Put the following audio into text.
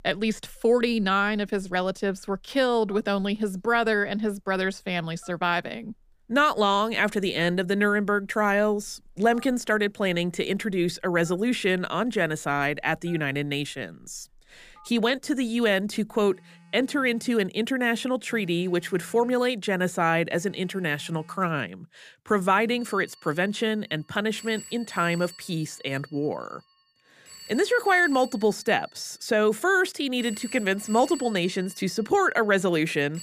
At least 49 of his relatives were killed, with only his brother and his brother's family surviving. Not long after the end of the Nuremberg trials, Lemkin started planning to introduce a resolution on genocide at the United Nations. He went to the UN to quote enter into an international treaty which would formulate genocide as an international crime providing for its prevention and punishment in time of peace and war. And this required multiple steps. So, first, he needed to convince multiple nations to support a resolution